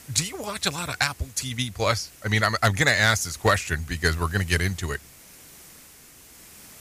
do you watch a lot of Apple TV Plus? I mean, I'm, I'm going to ask this question because we're going to get into it.